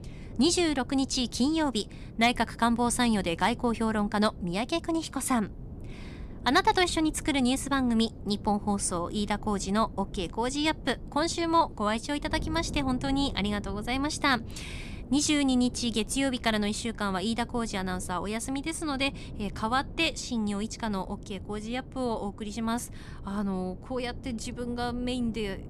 。26日、金曜日、内閣官房参与で外交評論家の三宅邦彦さん。あなたと一緒に作るニュース番組、日本放送飯田浩事の OK 工事アップ、今週もご愛聴いただきまして本当にありがとうございました。22日月曜日からの1週間は飯田浩事アナウンサーお休みですので、変わって新妙一家の OK 工事アップをお送りします。あの、こうやって自分がメインで、